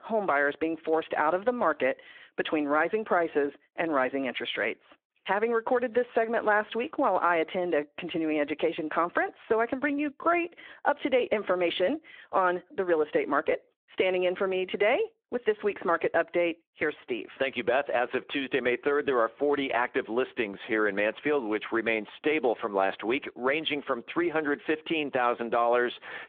home buyers being forced out of the market between rising prices and rising interest rates. Having recorded this segment last week while I attend a continuing education conference, so I can bring you great up to date information on the real estate market, standing in for me today. With this week's market update, here's Steve. Thank you, Beth. As of Tuesday, May 3rd, there are 40 active listings here in Mansfield, which remain stable from last week, ranging from